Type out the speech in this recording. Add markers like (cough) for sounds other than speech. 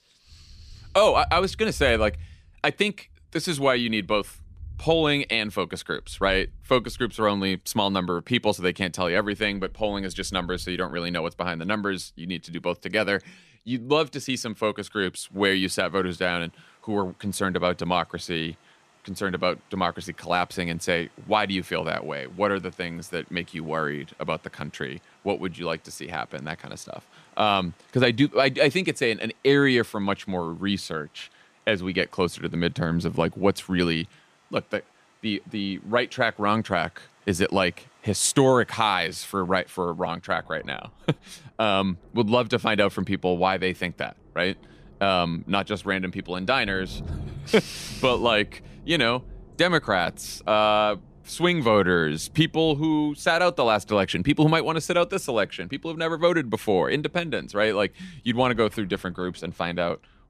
Oh, I, I was going to say, like, I think this is why you need both polling and focus groups, right? Focus groups are only small number of people, so they can't tell you everything, but polling is just numbers, so you don't really know what's behind the numbers. You need to do both together. (laughs) you'd love to see some focus groups where you sat voters down and who are concerned about democracy concerned about democracy collapsing and say why do you feel that way what are the things that make you worried about the country what would you like to see happen that kind of stuff because um, i do i, I think it's a, an area for much more research as we get closer to the midterms of like what's really look the the, the right track wrong track is it like historic highs for right for a wrong track right now? (laughs) um, would love to find out from people why they think that, right? Um, not just random people in diners, (laughs) but like you know, Democrats, uh, swing voters, people who sat out the last election, people who might want to sit out this election, people who've never voted before, independents, right? Like you'd want to go through different groups and find out